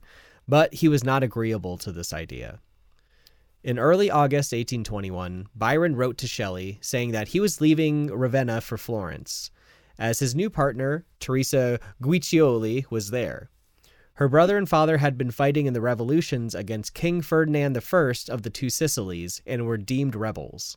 but he was not agreeable to this idea. In early August 1821, Byron wrote to Shelley saying that he was leaving Ravenna for Florence, as his new partner, Teresa Guiccioli, was there. Her brother and father had been fighting in the revolutions against King Ferdinand I of the Two Sicilies and were deemed rebels.